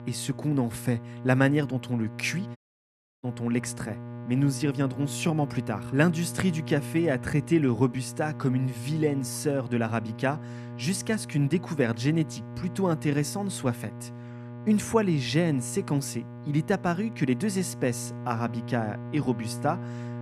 et ce qu'on en fait, la manière dont on le cuit dont on l'extrait. Mais nous y reviendrons sûrement plus tard. L'industrie du café a traité le robusta comme une vilaine sœur de l'arabica jusqu'à ce qu'une découverte génétique plutôt intéressante soit faite. Une fois les gènes séquencés, il est apparu que les deux espèces Arabica et Robusta